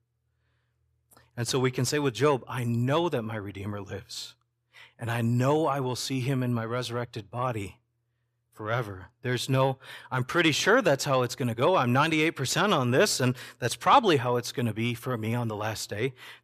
And so we can say with Job, I know that my Redeemer lives, and I know I will see him in my resurrected body. Forever. There's no, I'm pretty sure that's how it's going to go. I'm 98% on this, and that's probably how it's going to be for me on the last day.